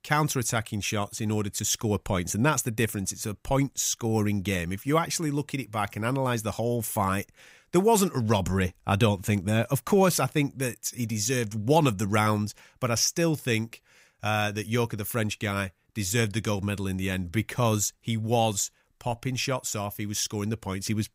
counter attacking shots in order to score points and that 's the difference it 's a point scoring game if you actually look at it back and analyze the whole fight. There wasn't a robbery, I don't think, there. Of course, I think that he deserved one of the rounds, but I still think uh, that Yorker, the French guy, deserved the gold medal in the end because he was popping shots off, he was scoring the points, he was